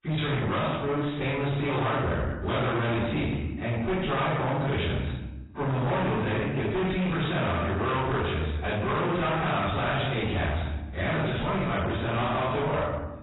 featuring rust-proof stainless steel hardware, weather-ready teak, and quick-dry foam cushions. For Memorial Day, get 15% off your Burrow purchase at burrow.com acast and up to 25% off outdoor.